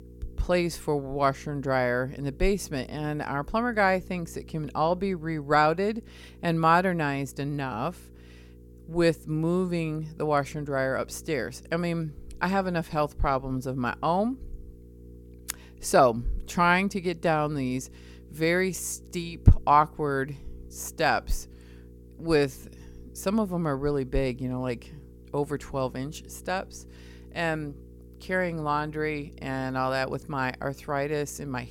place for washer and dryer in the basement and our plumber guy thinks it can all be rerouted and modernized enough with moving the washer and dryer upstairs. I mean, I have enough health problems of my own. So, trying to get down these very steep, awkward steps, with some of them are really big, you know, like over 12 inch steps, and carrying laundry and all that with my arthritis in my